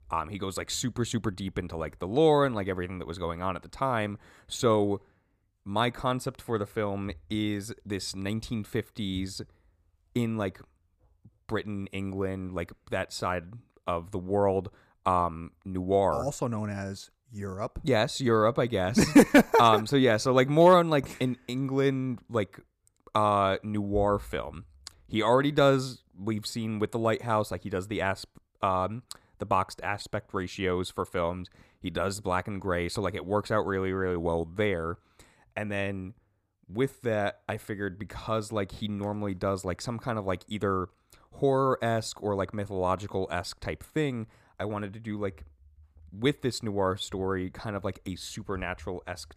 Um he goes like super super deep into like the lore and like everything that was going on at the time. So my concept for the film is this 1950s in like Britain, England, like that side of the world, um, Noir. Also known as Europe. Yes, Europe, I guess. um so yeah, so like more on like an England like uh noir film. He already does we've seen with the lighthouse, like he does the asp um the boxed aspect ratios for films. He does black and gray. So like it works out really, really well there. And then with that, I figured because like he normally does like some kind of like either Horror esque or like mythological esque type thing. I wanted to do like with this noir story, kind of like a supernatural esque